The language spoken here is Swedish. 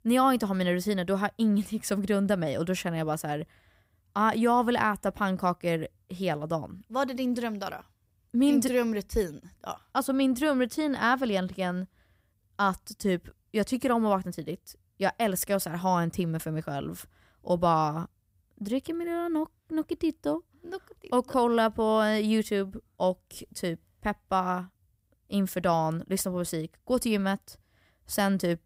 när jag inte har mina rutiner då har jag ingenting som grundar mig och då känner jag bara så här- ah, jag vill äta pannkakor hela dagen. Vad är din dröm då? då? Min, dr- min drömrutin? Då. Alltså min drömrutin är väl egentligen att typ- jag tycker om att vakna tidigt, jag älskar att så här, ha en timme för mig själv och bara Dricker min och Nocketito och kolla på YouTube och typ peppa inför dagen, lyssna på musik, gå till gymmet, sen typ